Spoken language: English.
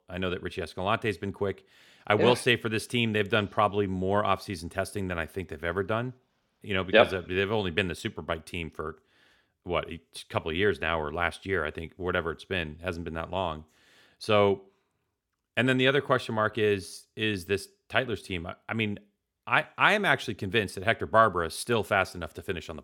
I know that Richie Escalante has been quick. I will yeah. say for this team, they've done probably more off-season testing than I think they've ever done. You know, because yep. of, they've only been the Superbike team for what a couple of years now, or last year, I think. Whatever it's been it hasn't been that long. So, and then the other question mark is: is this Tyler's team? I, I mean, I I am actually convinced that Hector Barbara is still fast enough to finish on